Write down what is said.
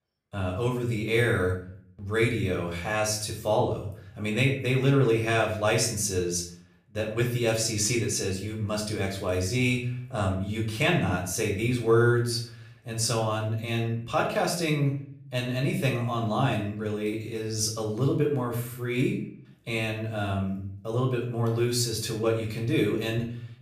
over the air radio has to follow i mean they they literally have licenses that with the fcc that says you must do xyz um, you cannot say these words and so on and podcasting and anything online really is a little bit more free and um, a little bit more loose as to what you can do and